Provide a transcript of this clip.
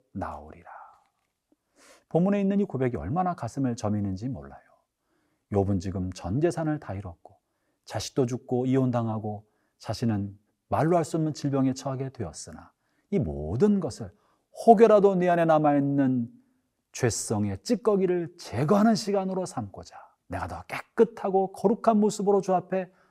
나오리라. 본문에 있는 이 고백이 얼마나 가슴을 점이는지 몰라요. 요은 지금 전재산을 다 잃었고, 자식도 죽고, 이혼당하고, 자신은 말로 할수 없는 질병에 처하게 되었으나, 이 모든 것을 혹여라도 내 안에 남아있는 죄성의 찌꺼기를 제거하는 시간으로 삼고자, 내가 더 깨끗하고 거룩한 모습으로 조합해